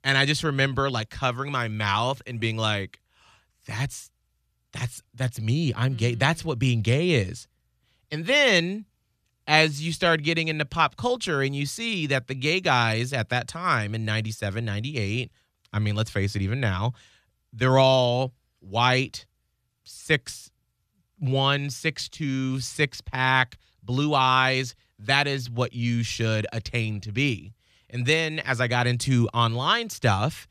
and I just remember like covering my mouth and being like, that's that's that's me. I'm gay. Mm-hmm. that's what being gay is. And then as you start getting into pop culture and you see that the gay guys at that time in 97, 98, I mean let's face it even now, they're all white, six, one, six, two, six pack, blue eyes. that is what you should attain to be. And then, as I got into online stuff,